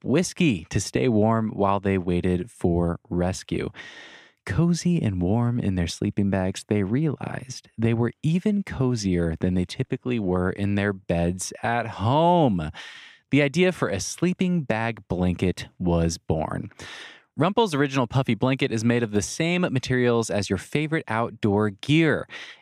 whiskey to stay warm while they waited for rescue. Cozy and warm in their sleeping bags, they realized they were even cozier than they typically were in their beds at home. The idea for a sleeping bag blanket was born. Rumpel's original puffy blanket is made of the same materials as your favorite outdoor gear.